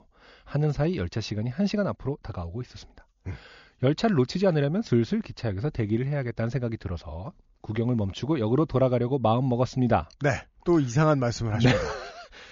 하는 사이 열차 시간이 한 시간 앞으로 다가오고 있었습니다. 음. 열차를 놓치지 않으려면 슬슬 기차역에서 대기를 해야겠다는 생각이 들어서 구경을 멈추고 역으로 돌아가려고 마음 먹었습니다. 네. 또 이상한 말씀을 하십네요 네.